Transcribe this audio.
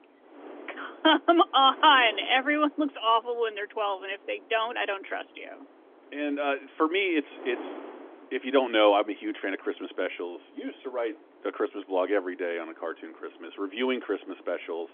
come on, everyone looks awful when they're twelve, and if they don't, I don't trust you. And uh, for me, it's it's. If you don't know, I'm a huge fan of Christmas specials. I used to write a Christmas blog every day on a cartoon Christmas, reviewing Christmas specials.